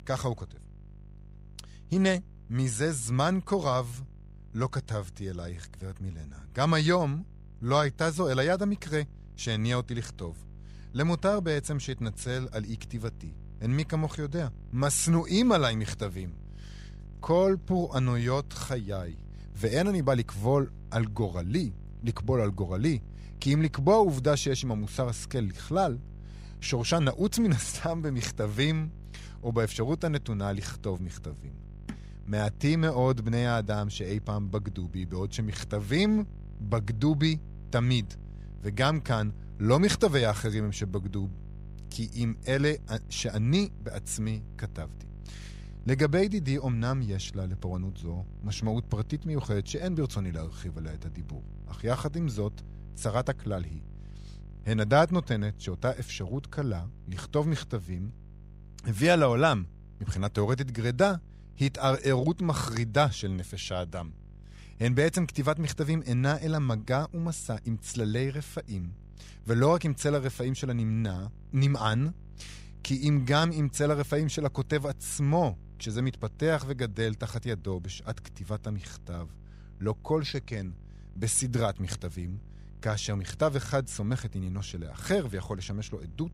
ככה הוא כותב. הנה, מזה זמן קורב, לא כתבתי אלייך, גברת מילנה. גם היום לא הייתה זו אלא יד המקרה שהניע אותי לכתוב. למותר בעצם שיתנצל על אי כתיבתי. אין מי כמוך יודע. מה עליי מכתבים? כל פורענויות חיי, ואין אני בא לקבול על גורלי, לקבול על גורלי, כי אם לקבוע עובדה שיש עם המוסר השכל לכלל, שורשה נעוץ מן הסתם במכתבים, או באפשרות הנתונה לכתוב מכתבים. מעטים מאוד בני האדם שאי פעם בגדו בי, בעוד שמכתבים בגדו בי תמיד. וגם כאן, לא מכתבי האחרים הם שבגדו, כי אם אלה שאני בעצמי כתבתי. לגבי ידידי, אמנם יש לה לפורענות זו משמעות פרטית מיוחדת שאין ברצוני להרחיב עליה את הדיבור, אך יחד עם זאת, צרת הכלל היא הן הדעת נותנת שאותה אפשרות קלה לכתוב מכתבים הביאה לעולם, מבחינת תאורטית גרידא, התערערות מחרידה של נפש האדם. הן בעצם כתיבת מכתבים אינה אלא מגע ומסע עם צללי רפאים, ולא רק עם צל הרפאים של הנמען, כי אם גם עם צל הרפאים של הכותב עצמו, כשזה מתפתח וגדל תחת ידו בשעת כתיבת המכתב, לא כל שכן בסדרת מכתבים, כאשר מכתב אחד סומך את עניינו של האחר ויכול לשמש לו